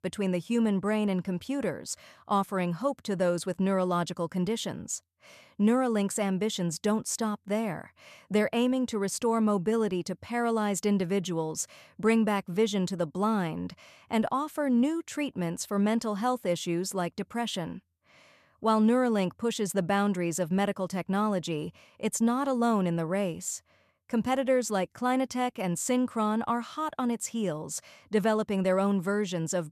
between the human brain and computers, offering hope to those with neurological conditions. Neuralink's ambitions don't stop there. They're aiming to restore mobility to paralyzed individuals, bring back vision to the blind, and offer new treatments for mental health issues like depression. While Neuralink pushes the boundaries of medical technology, it's not alone in the race. Competitors like Clinatech and Synchron are hot on its heels, developing their own versions of